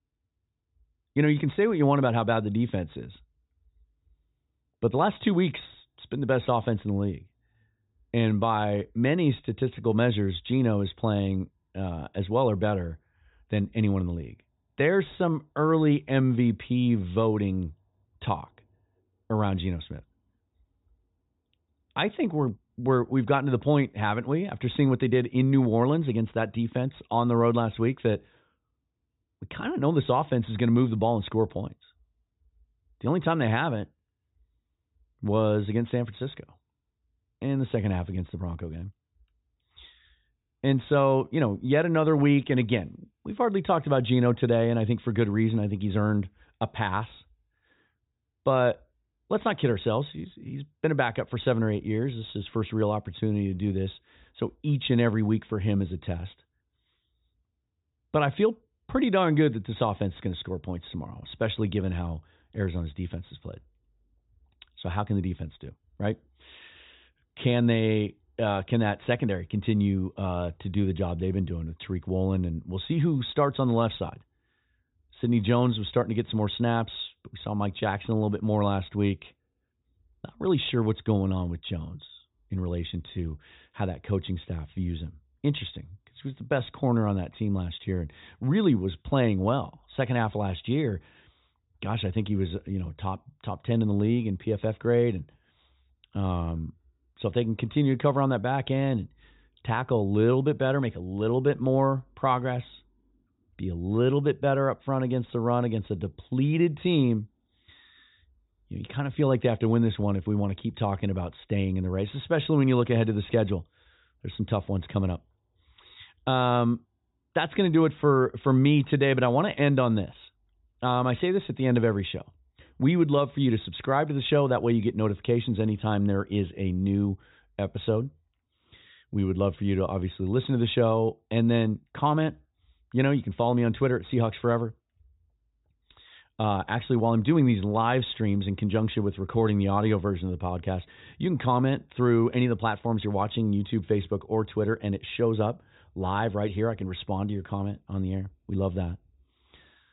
You know, you can say what you want about how bad the defense is, but the last two weeks it's been the best offense in the league. And by many statistical measures, Geno is playing uh, as well or better than anyone in the league. There's some early MVP voting talk around Geno Smith. I think we're. We're, we've gotten to the point, haven't we, after seeing what they did in New Orleans against that defense on the road last week, that we kind of know this offense is going to move the ball and score points. The only time they haven't was against San Francisco in the second half against the Bronco game. And so, you know, yet another week. And again, we've hardly talked about Gino today. And I think for good reason, I think he's earned a pass. But Let's not kid ourselves. He's, he's been a backup for seven or eight years. This is his first real opportunity to do this. So each and every week for him is a test. But I feel pretty darn good that this offense is going to score points tomorrow, especially given how Arizona's defense has played. So how can the defense do right? Can they? Uh, can that secondary continue uh, to do the job they've been doing with Tariq Wolin? And we'll see who starts on the left side. Sydney Jones was starting to get some more snaps, but we saw Mike Jackson a little bit more last week. Not really sure what's going on with Jones in relation to how that coaching staff views him. Interesting, cuz he was the best corner on that team last year and really was playing well. Second half of last year, gosh, I think he was, you know, top top 10 in the league in PFF grade and um, so if they can continue to cover on that back end and tackle a little bit better, make a little bit more progress. Be a little bit better up front against the run against a depleted team. You, know, you kind of feel like they have to win this one if we want to keep talking about staying in the race. Especially when you look ahead to the schedule, there's some tough ones coming up. Um, that's going to do it for for me today. But I want to end on this. Um, I say this at the end of every show. We would love for you to subscribe to the show. That way, you get notifications anytime there is a new episode. We would love for you to obviously listen to the show and then comment. You know, you can follow me on Twitter at Seahawks Forever. Uh, actually, while I'm doing these live streams in conjunction with recording the audio version of the podcast, you can comment through any of the platforms you're watching YouTube, Facebook, or Twitter, and it shows up live right here. I can respond to your comment on the air. We love that.